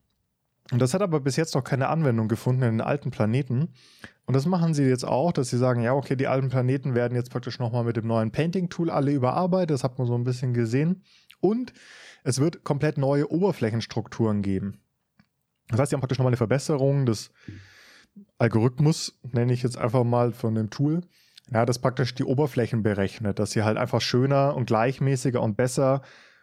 Und das hat aber bis jetzt noch keine Anwendung gefunden in den alten Planeten. Und das machen sie jetzt auch, dass sie sagen, ja, okay, die alten Planeten werden jetzt praktisch nochmal mit dem neuen Painting-Tool alle überarbeitet. Das hat man so ein bisschen gesehen. Und es wird komplett neue Oberflächenstrukturen geben. Das heißt, sie haben praktisch nochmal eine Verbesserung des Algorithmus, nenne ich jetzt einfach mal von dem Tool, ja, das praktisch die Oberflächen berechnet. Dass sie halt einfach schöner und gleichmäßiger und besser